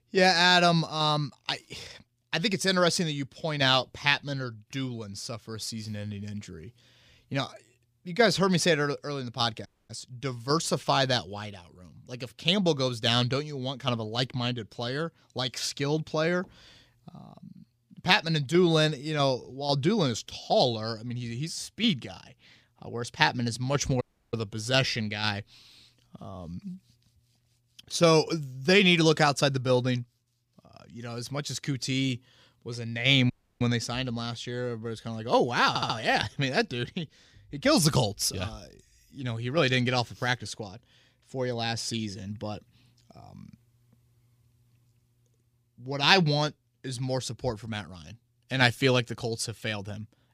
yeah adam um i i think it's interesting that you point out patman or Doolin suffer a season ending injury you know you guys heard me say it early in the podcast, diversify that wide room. Like, if Campbell goes down, don't you want kind of a like-minded player, like-skilled player? Um, Patman and Doolin, you know, while Doolin is taller, I mean, he, he's a speed guy, uh, whereas Patman is much more the possession guy. Um, so they need to look outside the building. Uh, you know, as much as Kuti was a name when they signed him last year, everybody's kind of like, oh, wow, yeah, I mean, that dude, he, he kills the Colts. Yeah. Uh, you know, he really didn't get off the practice squad for you last season. But um, what I want is more support for Matt Ryan. And I feel like the Colts have failed him